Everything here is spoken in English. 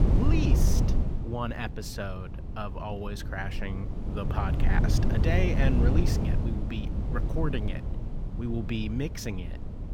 least. One episode of Always Crashing the Podcast a day and releasing it. We will be recording it. We will be mixing it.